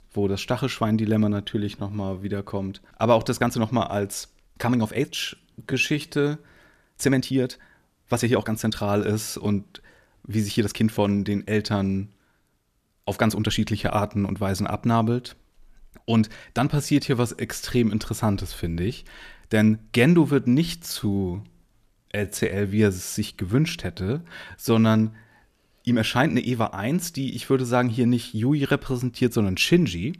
wo das Stachelschwein-Dilemma natürlich noch mal wiederkommt. Aber auch das Ganze noch mal als Coming-of-Age-Geschichte zementiert, was ja hier auch ganz zentral ist und wie sich hier das Kind von den Eltern auf ganz unterschiedliche Arten und Weisen abnabelt. Und dann passiert hier was extrem Interessantes, finde ich. Denn Gendo wird nicht zu LCL, wie er es sich gewünscht hätte, sondern ihm erscheint eine Eva 1, die ich würde sagen hier nicht Yui repräsentiert, sondern Shinji,